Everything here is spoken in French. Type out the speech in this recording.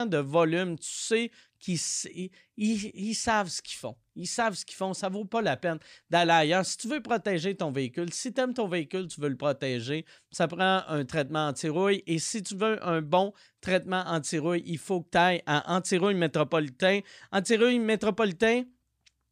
de volume, tu sais qu'ils ils, ils, ils savent ce qu'ils font. Ils savent ce qu'ils font. Ça ne vaut pas la peine d'aller ailleurs. Si tu veux protéger ton véhicule, si tu aimes ton véhicule, tu veux le protéger, ça prend un traitement anti-rouille. Et si tu veux un bon traitement anti-rouille, il faut que tu ailles à Anti-rouille Métropolitain. Anti-rouille Métropolitain,